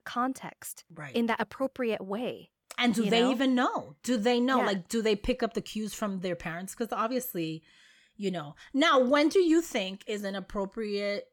context? Right. In that appropriate way? And do you they know? even know? Do they know? Yeah. Like, do they pick up the cues from their parents? Because obviously, you know. Now, when do you think is an appropriate